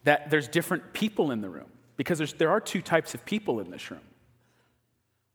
that there's different people in the room. because there's, there are two types of people in this room.